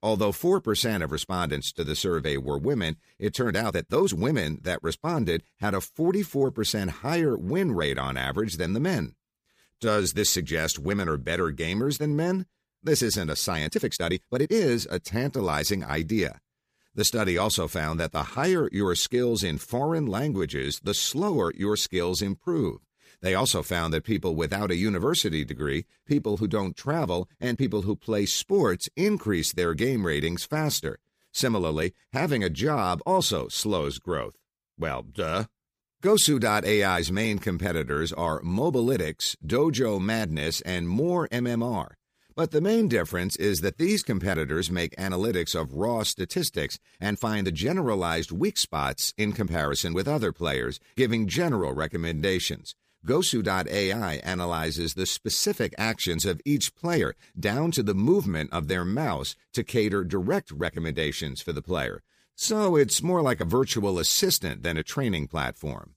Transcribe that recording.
although 4% of respondents to the survey were women, it turned out that those women that responded had a 44% higher win rate on average than the men. Does this suggest women are better gamers than men? This isn't a scientific study, but it is a tantalizing idea. The study also found that the higher your skills in foreign languages, the slower your skills improve. They also found that people without a university degree, people who don't travel, and people who play sports increase their game ratings faster. Similarly, having a job also slows growth. Well, duh. Gosu.ai's main competitors are Mobalytics, Dojo Madness, and More MMR. But the main difference is that these competitors make analytics of raw statistics and find the generalized weak spots in comparison with other players, giving general recommendations. Gosu.ai analyzes the specific actions of each player down to the movement of their mouse to cater direct recommendations for the player. So, it's more like a virtual assistant than a training platform.